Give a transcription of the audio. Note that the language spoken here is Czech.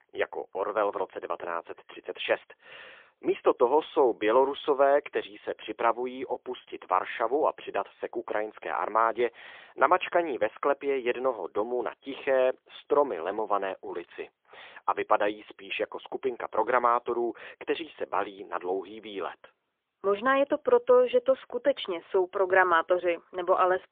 jako Orwell v roce 1936. Místo toho jsou bělorusové, kteří se připravují opustit Varšavu a přidat se k ukrajinské armádě, namačkaní ve sklepě jednoho domu na tiché, stromy lemované ulici. A vypadají spíš jako skupinka programátorů, kteří se balí na dlouhý výlet. Možná je to proto, že to skutečně jsou programátoři, nebo